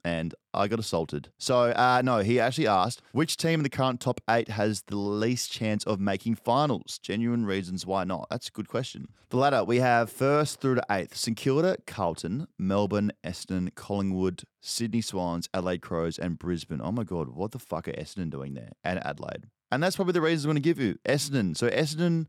and I got assaulted. So, uh, no, he actually asked, which team in the current top eight has the least chance of making finals? Genuine reasons why not. That's a good question. The latter. We have first through to eighth. St Kilda, Carlton, Melbourne, Essendon, Collingwood, Sydney Swans, Adelaide Crows, and Brisbane. Oh, my God. What the fuck are Essendon doing there? And Adelaide. And that's probably the reason I'm going to give you. Essendon. So, Essendon,